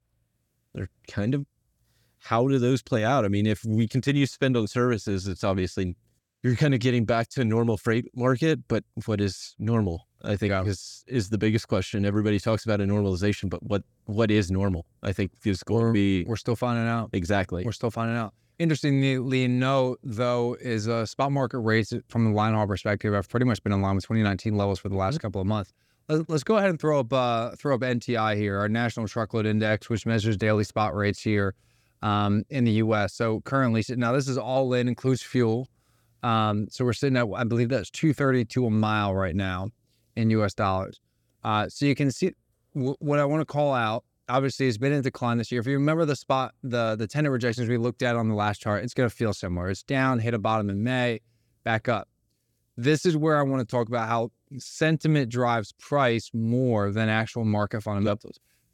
they're kind of how do those play out? I mean, if we continue to spend on services, it's obviously you're kind of getting back to a normal freight market, but what is normal? I think okay. is is the biggest question. Everybody talks about a normalization, but what, what is normal? I think there's going be we're still finding out. Exactly, we're still finding out. Interestingly, note though is a uh, spot market rate from the line haul perspective. have pretty much been in line with 2019 levels for the last mm-hmm. couple of months. Let's go ahead and throw up uh, throw up NTI here, our national truckload index, which measures daily spot rates here um, in the U.S. So currently, now this is all in includes fuel. Um, so we're sitting at I believe that's two thirty to a mile right now. In U.S. dollars, uh, so you can see w- what I want to call out. Obviously, it's been in decline this year. If you remember the spot, the the tender rejections we looked at on the last chart, it's going to feel similar. It's down, hit a bottom in May, back up. This is where I want to talk about how sentiment drives price more than actual market fundamentals.